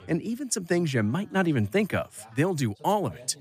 and even some things you might not even think of. They'll do all of it,